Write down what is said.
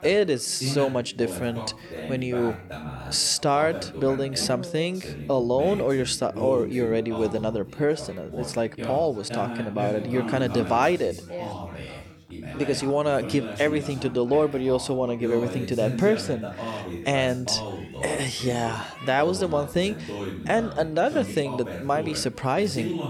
it is so much different when you start building something mm-hmm. alone or you're st- or you're ready with another person it's like paul was talking about mm-hmm. it you're kind of divided yeah because you want to give everything to the lord but you also want to give everything to that person and uh, yeah that was the one thing and another thing that might be surprising